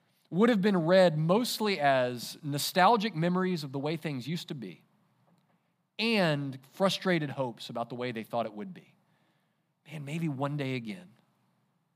would have been read mostly as nostalgic memories of the way things used to be and frustrated hopes about the way they thought it would be. And maybe one day again